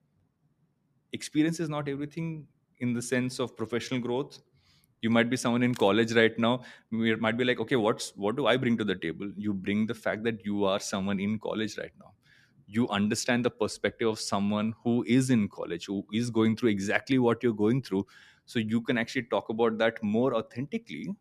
Experience is not everything in the sense of professional growth. You might be someone in college right now. It might be like, okay, what's what do I bring to the table? You bring the fact that you are someone in college right now. You understand the perspective of someone who is in college, who is going through exactly what you're going through. So you can actually talk about that more authentically